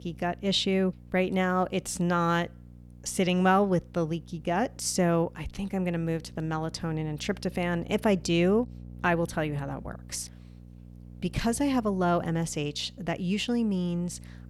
gut issue right now it's not Sitting well with the leaky gut, so I think I'm going to move to the melatonin and tryptophan. If I do, I will tell you how that works. Because I have a low MSH, that usually means